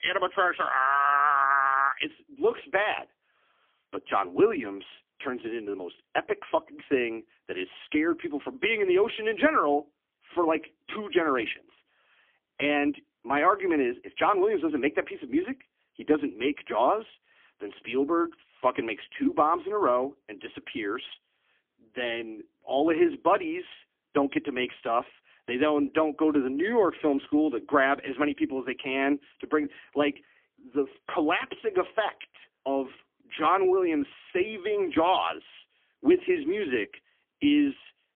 animatronic shark. Ah, it looks bad, but John Williams turns it into the most epic fucking thing that has scared people from being in the ocean in general for like two generations. And my argument is, if John Williams doesn't make that piece of music, he doesn't make Jaws then spielberg fucking makes two bombs in a row and disappears then all of his buddies don't get to make stuff they don't don't go to the new york film school to grab as many people as they can to bring like the collapsing effect of john williams saving jaws with his music is